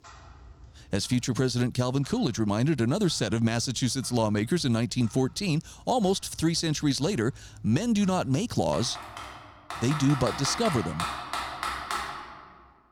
As future President Calvin Coolidge reminded another set of Massachusetts lawmakers in 1914, almost three centuries later, men do not make laws, they do but discover them.